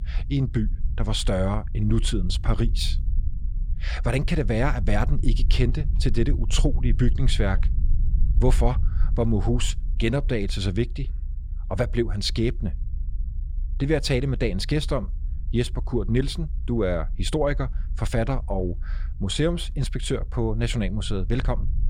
i en by, der var større end nutidens Paris. Hvordan kan det være, at verden ikke kendte til dette utrolige bygningsværk? Hvorfor var Mohus genopdagelse så vigtig? Og hvad blev han skæbne? Det vil jeg tale med dagens gæst om. Jesper Kurt Nielsen. Du er historiker, forfatter og museumsinspektør på Nationalmuseet. Velkommen.